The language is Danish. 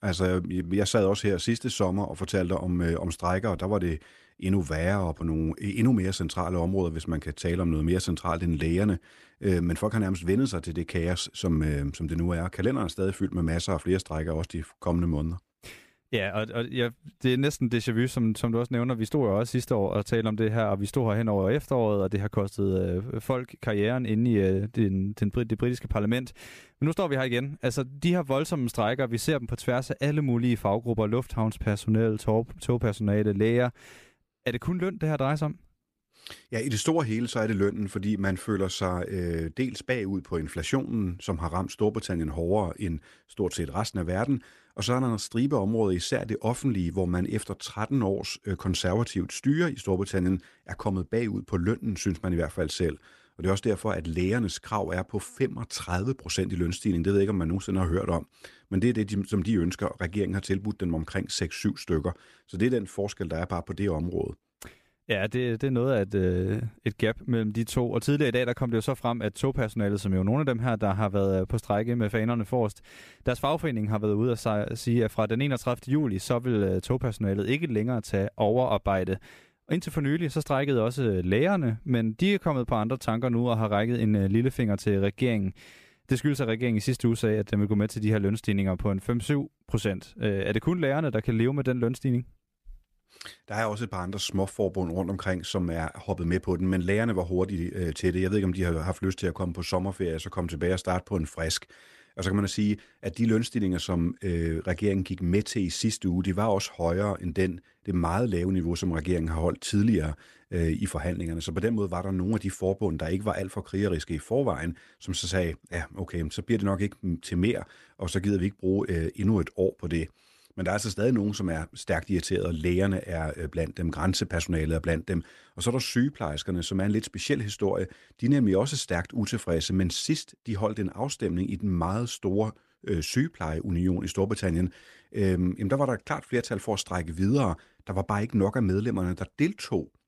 Altså, jeg sad også her sidste sommer og fortalte om, øh, om strækker, og der var det endnu værre og på nogle endnu mere centrale områder, hvis man kan tale om noget mere centralt end lægerne. Øh, men folk har nærmest vendt sig til det kaos, som, øh, som det nu er. Kalenderen er stadig fyldt med masser af flere strækker, også de kommende måneder. Ja, og, og ja, det er næsten det vu, som, som du også nævner. Vi stod jo også sidste år og talte om det her, og vi stod her hen over efteråret, og det har kostet øh, folk karrieren inde i øh, det, det britiske parlament. Men nu står vi her igen. Altså, de her voldsomme strækker, vi ser dem på tværs af alle mulige faggrupper, lufthavnspersonale, tog, togpersonale, læger. Er det kun løn, det her drejer sig om? Ja, i det store hele så er det lønnen, fordi man føler sig øh, dels bagud på inflationen, som har ramt Storbritannien hårdere end stort set resten af verden. Og så er der stribe område især det offentlige, hvor man efter 13 års øh, konservativt styre i Storbritannien er kommet bagud på lønnen, synes man i hvert fald selv. Og det er også derfor, at lægernes krav er på 35 procent i lønstigning. Det ved jeg ikke, om man nogensinde har hørt om. Men det er det, som de ønsker, og regeringen har tilbudt dem omkring 6-7 stykker. Så det er den forskel, der er bare på det område. Ja, det, det er noget af øh, et gap mellem de to. Og tidligere i dag, der kom det jo så frem, at togpersonalet, som jo nogle af dem her, der har været på strække med fanerne forst. deres fagforening har været ude at sige, at fra den 31. juli, så vil togpersonalet ikke længere tage overarbejde. Og indtil for nylig, så strækkede også lægerne, men de er kommet på andre tanker nu og har rækket en lillefinger til regeringen. Det skyldes, at regeringen i sidste uge sagde, at den vil gå med til de her lønstigninger på en 5-7 procent. Øh, er det kun lærerne, der kan leve med den lønstigning? Der er også et par andre småforbund rundt omkring, som er hoppet med på den, men lærerne var hurtige øh, til det. Jeg ved ikke, om de har haft lyst til at komme på sommerferie, så komme tilbage og starte på en frisk. Og så kan man jo sige, at de lønstillinger, som øh, regeringen gik med til i sidste uge, de var også højere end den, det meget lave niveau, som regeringen har holdt tidligere øh, i forhandlingerne. Så på den måde var der nogle af de forbund, der ikke var alt for krigeriske i forvejen, som så sagde, ja okay, så bliver det nok ikke til mere, og så gider vi ikke bruge øh, endnu et år på det. Men der er altså stadig nogen, som er stærkt irriteret, og lægerne er blandt dem, grænsepersonalet er blandt dem. Og så er der sygeplejerskerne, som er en lidt speciel historie. De er nemlig også stærkt utilfredse, men sidst de holdt en afstemning i den meget store øh, sygeplejeunion i Storbritannien. Øhm, jamen der var der klart flertal for at strække videre. Der var bare ikke nok af medlemmerne, der deltog